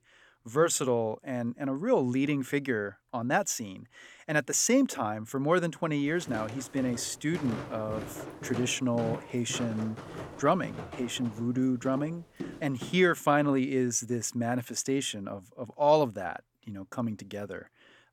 versatile and, and a real leading figure on that scene. And at the same time, for more than 20 years now, he's been a student of traditional Haitian drumming Haitian voodoo drumming and here finally is this manifestation of, of all of that you know coming together.